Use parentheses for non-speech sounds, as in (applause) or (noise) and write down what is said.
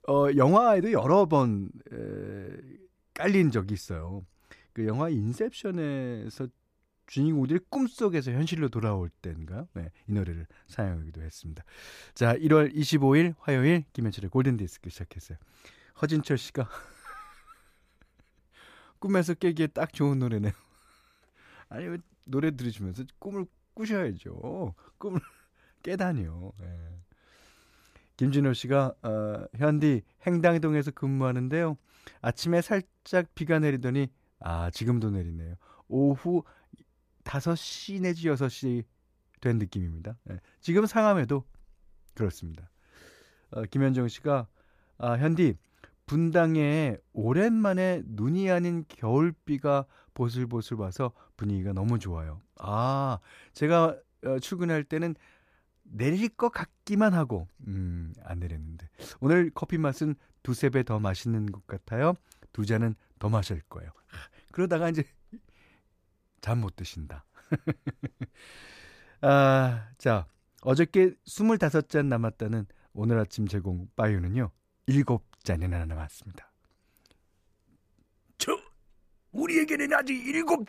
어 영화에도 여러 번 에, 깔린 적이 있어요. 그 영화 인셉션에서 주인공들이 꿈 속에서 현실로 돌아올 때인가, 네, 이 노래를 사용하기도 했습니다. 자, 1월 25일 화요일 김현철의 골든디스크 시작했어요. 허진철 씨가. (laughs) 꿈에서 깨기에 딱 좋은 노래네요. (laughs) 아니 왜 노래 들으시면서 꿈을 꾸셔야죠. 꿈을 깨다니요 예. 김진호 씨가 어, 현디 행당동에서 근무하는데요. 아침에 살짝 비가 내리더니 아 지금도 내리네요. 오후 5시 내지 6시 된 느낌입니다. 예. 지금 상암에도 그렇습니다. 어, 김현정 씨가 어, 현디 분당에 오랜만에 눈이 아닌 겨울비가 보슬보슬 와서 분위기가 너무 좋아요. 아, 제가 출근할 때는 내릴 것 같기만 하고 음, 안 내렸는데. 오늘 커피 맛은 두세 배더 맛있는 것 같아요. 두 잔은 더 마실 거예요. 그러다가 이제 잠못 드신다. (laughs) 아, 자, 어저께 25잔 남았다는 오늘 아침 제공 바이오는요. 일곱. 잔에 하나 남았습니다. 저 우리에게는 아직 일곱